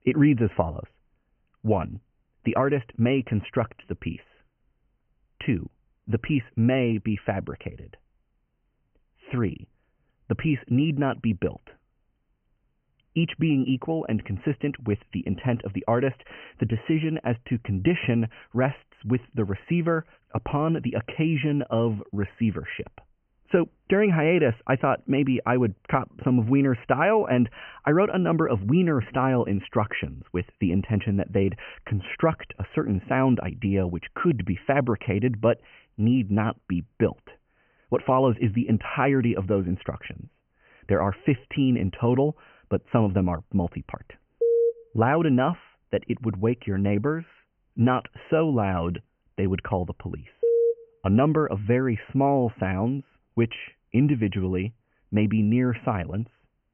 It reads as follows 1. The artist may construct the piece. 2. The piece may be fabricated. 3. The piece need not be built. Each being equal and consistent with the intent of the artist, the decision as to condition rests with the receiver upon the occasion of receivership. So, during hiatus, I thought maybe I would cop some of Wiener's style, and I wrote a number of Wiener style instructions with the intention that they'd construct a certain sound idea which could be fabricated but need not be built. What follows is the entirety of those instructions. There are 15 in total, but some of them are multipart. Loud enough that it would wake your neighbors, not so loud they would call the police. A number of very small sounds which individually may be near silence,